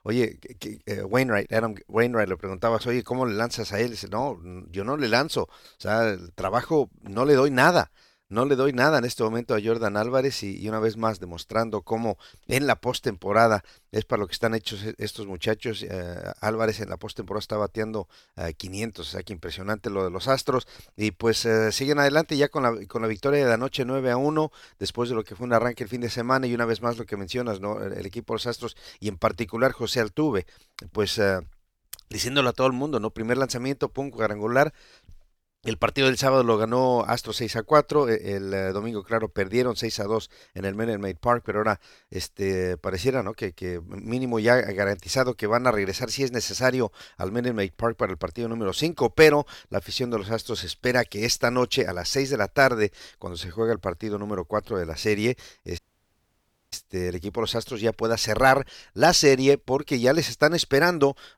oye, que, que, eh, Wainwright, Adam Wainwright, le preguntabas, oye, ¿cómo le lanzas a él? Dice, no, yo no le lanzo, o sea, el trabajo no le doy nada. No le doy nada en este momento a Jordan Álvarez y, y una vez más, demostrando cómo en la postemporada es para lo que están hechos estos muchachos. Eh, Álvarez en la postemporada está bateando eh, 500, o sea que impresionante lo de los Astros. Y pues eh, siguen adelante ya con la, con la victoria de la noche 9 a 1, después de lo que fue un arranque el fin de semana. Y una vez más, lo que mencionas, ¿no? El, el equipo de los Astros y en particular José Altuve, pues eh, diciéndolo a todo el mundo, ¿no? Primer lanzamiento, pum cuadrangular. El partido del sábado lo ganó Astros 6 a 4. El, el eh, domingo, claro, perdieron 6 a 2 en el Menemade Park. Pero ahora, este pareciera, ¿no? Que, que mínimo ya ha garantizado que van a regresar si es necesario al Menemate Park para el partido número 5. Pero la afición de los Astros espera que esta noche, a las 6 de la tarde, cuando se juega el partido número 4 de la serie, este el equipo de los Astros ya pueda cerrar la serie porque ya les están esperando